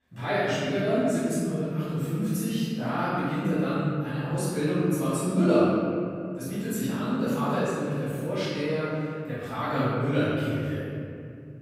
Ein paar Jahre später dann, 1758, da beginnt er dann eine Ausbildung und zwar zum Müller. Das bietet sich an, der Vater ist nämlich der Vorsteher der Prager Müller-Gilde.